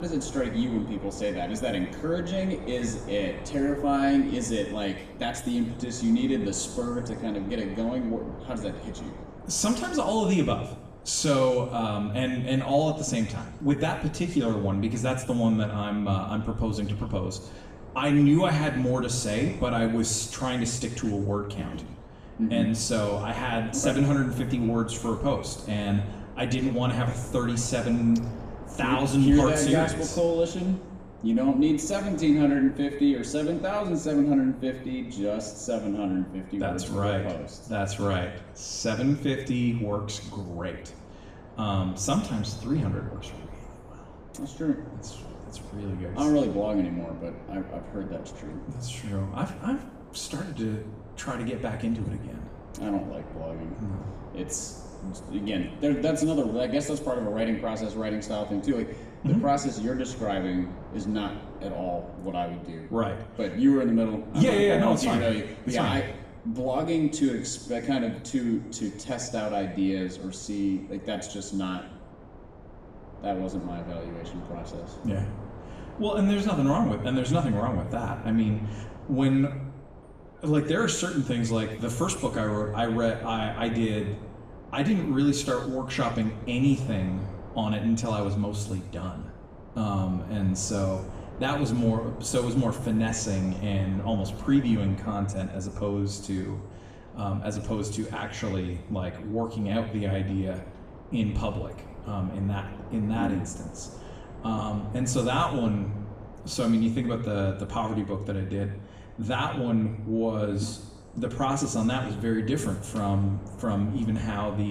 does it strike you when people say that? Is that encouraging? Is it terrifying? Is it like that's the impetus you needed, the spur to kind of get it going? How does that hit you? Sometimes all of the above. So um, and and all at the same time with that particular one because that's the one that I'm uh, I'm proposing to propose. I knew I had more to say, but I was trying to stick to a word count, mm-hmm. and so I had okay. 750 words for a post, and I didn't want to have a 37. 37- Thousand Here's part that series. Gospel coalition. You don't need seventeen hundred and fifty or seven thousand seven hundred and fifty. Just seven hundred and fifty. That's, right. that's right. That's right. Seven fifty works great. Um, sometimes three hundred works really well. That's true. That's that's really good. It's, I don't really blog anymore, but I, I've heard that's true. That's true. I've I've started to try to get back into it again. I don't like blogging. No, it's. Again, there, that's another. I guess that's part of a writing process, writing style thing too. Like mm-hmm. the process you're describing is not at all what I would do. Right. But you were in the middle. I'm yeah, not yeah, yeah, no, it's fine. You. It's yeah, fine. I, blogging to exp- kind of to to test out ideas or see like that's just not that wasn't my evaluation process. Yeah. Well, and there's nothing wrong with and there's nothing wrong with that. I mean, when like there are certain things like the first book I wrote, I read, I, I did. I didn't really start workshopping anything on it until I was mostly done, um, and so that was more so it was more finessing and almost previewing content as opposed to um, as opposed to actually like working out the idea in public um, in that in that mm-hmm. instance, um, and so that one so I mean you think about the the poverty book that I did that one was. The process on that was very different from from even how the